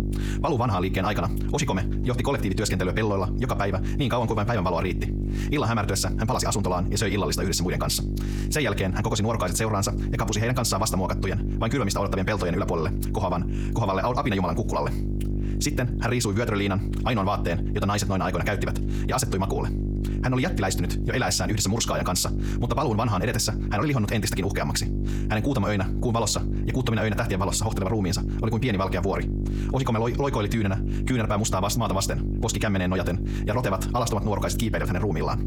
Paluu vanhaan liikkeen aikana Osikome johti kollektiivityöskentelyä pelloilla joka päivä niin kauan kuin vain päivän valoa riitti. Illan hämärtyessä hän palasi asuntolaan ja söi illallista yhdessä muiden kanssa. Sen jälkeen hän kokosi nuorukaiset seuraansa ja kapusi heidän kanssaan vastamuokattujen, vain kylvämistä odottavien peltojen yläpuolelle kohoavan kohavalle apinajumalan kukkulalle. Sitten hän riisui vyötröliinan, ainoan vaatteen, jota naiset noina aikoina käyttivät, ja asettui makuulle. Hän oli jättiläistynyt jo eläessään yhdessä murskaajan kanssa, mutta paluun vanhaan edetessä hän oli lihonnut entistäkin uhkeammaksi. Hänen kuutama öinä kuun valossa ja kuuttomina öinä tähtien valossa hohteleva ruumiinsa oli kuin pieni valkea vuori. Osikome loikoili tyynenä Kyynärpää mustaa vast, maata vasten poski kämmeneen nojaten ja rotevat, alastomat nuorukaiset kiipeilevät hänen ruumiillaan.